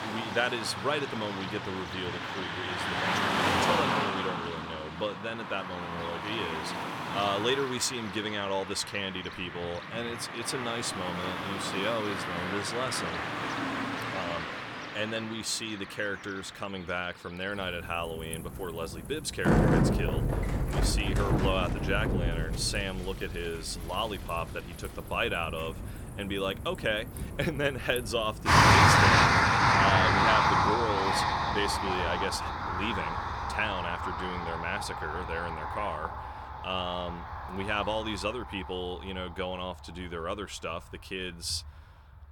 we that is right at the moment we get the reveal that Krieg is the bus driver. Until that moment, we don't really know. But then at that moment, we're like, he is. Uh, later, we see him giving out all this candy to people, and it's it's a nice moment. You see, oh, he's learned his lesson. Um, and then we see the characters coming back from their night at Halloween before Leslie Bibbs' character gets killed. We see her blow out the jack o' lantern, Sam look at his lollipop that he took the bite out of, and be like, okay. And then heads off to do his thing. Uh, we have the girls basically, I guess, leaving town after doing their massacre there in their car. Um, we have all these other people, you know, going off to do their other stuff, the kids,